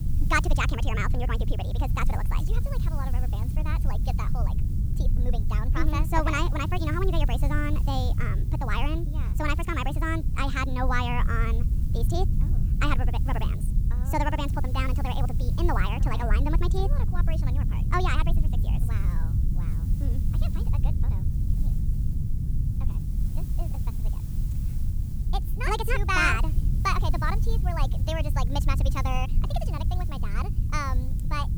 God took a jackhammer to your mouth when you were going through puberty, because that's what it looks like. Did you have to, like, have a lot of rubber bands for that to, like, get that whole, like, Teeth moving down process. Mm-hmm. So okay. when I when I first, you know how when you get your braces on, they um, put the wire in. Yeah. So when I first got my braces on, I had no wire on these teeth. Oh. I had rubber ba- rubber bands. Oh. So the rubber bands pulled them down until they were able to be in the wire okay. to like align them with my teeth. So a lot of cooperation on your part. Oh yeah, I had braces for six years. Wow. Wow. Mm-hmm. I can't find a good photo. Let me. Okay this is as best as it gets it's not like it's too not bad, bad but okay the bottom teeth were like they were just like mismatched of each other I think it's a genetic thing with my dad um, but